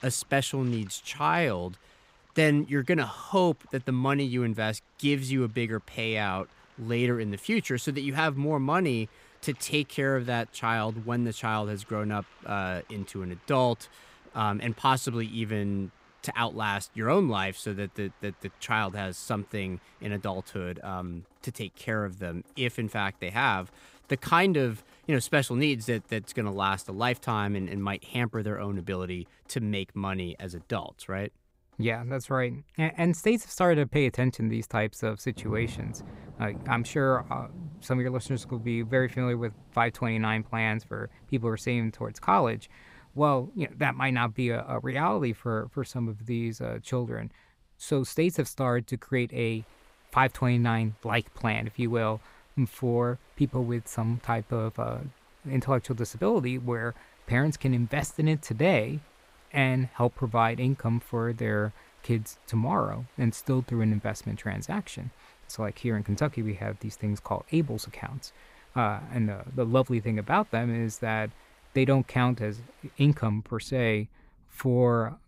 a special needs child, then you're going to hope that the money you invest gives you a bigger payout later in the future so that you have more money to take care of that child when the child has grown up uh, into an adult um, and possibly even to outlast your own life so that the, that the child has something in adulthood um, to take care of them if, in fact, they have the kind of you know special needs that, that's going to last a lifetime and, and might hamper their own ability to make money as adults, right? Yeah, that's right. And states have started to pay attention to these types of situations. Uh, I'm sure uh, some of your listeners will be very familiar with 529 plans for people who are saving towards college. Well, you know, that might not be a, a reality for, for some of these uh, children. So states have started to create a 529 like plan, if you will, for people with some type of uh, intellectual disability where parents can invest in it today and help provide income for their kids tomorrow and still through an investment transaction. So like here in Kentucky, we have these things called Ables accounts. Uh, and the, the lovely thing about them is that they don't count as income per se for